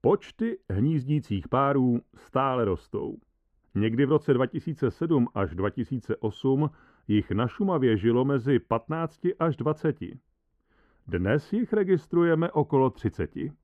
Počty hnízdících párů stále rostou. Někdy v roce 2007 až 2008 jich na Šumavě žilo mezi 15 až 20. Dnes jich registrujeme okolo 30.